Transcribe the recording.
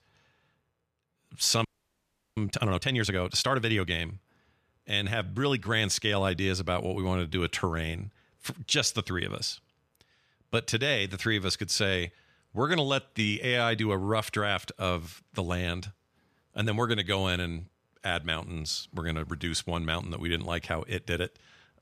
some I don't know, ten years ago, to start a video game and have really grand scale ideas about what we wanted to do a terrain, for just the three of us. But today, the three of us could say we're going to let the AI do a rough draft of the land, and then we're going to go in and add mountains. We're going to reduce one mountain that we didn't like how it did it.